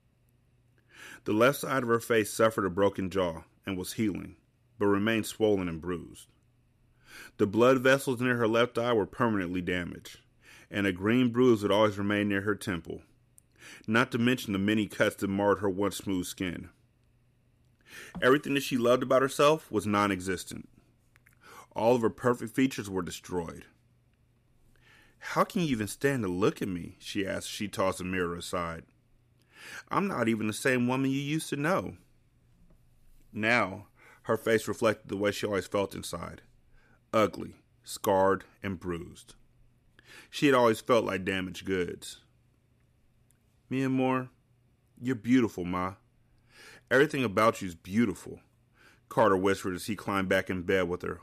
The left side of her face suffered a broken jaw and was healing, but remained swollen and bruised. The blood vessels near her left eye were permanently damaged, and a green bruise would always remain near her temple, not to mention the many cuts that marred her once smooth skin. Everything that she loved about herself was non existent. All of her perfect features were destroyed. How can you even stand to look at me? she asked as she tossed the mirror aside. I'm not even the same woman you used to know. Now her face reflected the way she always felt inside. Ugly, scarred, and bruised. She had always felt like damaged goods. Me and Moore, you're beautiful, Ma. Everything about you is beautiful, Carter whispered as he climbed back in bed with her,